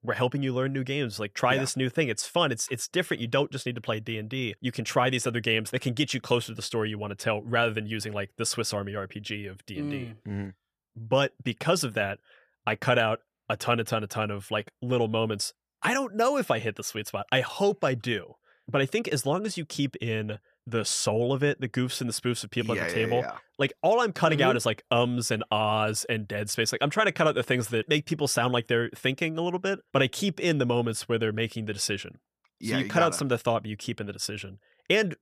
we're helping you learn new games, like try yeah. this new thing. It's fun. It's, it's different. You don't just need to play D&D. You can try these other games that can get you closer to the story you want to tell rather than using like the Swiss Army RPG of D&D. Mm-hmm. But because of that, I cut out a ton, a ton, a ton of like little moments. I don't know if I hit the sweet spot. I hope I do. But I think as long as you keep in the soul of it, the goofs and the spoofs of people yeah, at the table, yeah, yeah. like all I'm cutting I mean, out is like ums and ahs and dead space. Like I'm trying to cut out the things that make people sound like they're thinking a little bit, but I keep in the moments where they're making the decision. So yeah, you, you cut gotta. out some of the thought, but you keep in the decision. And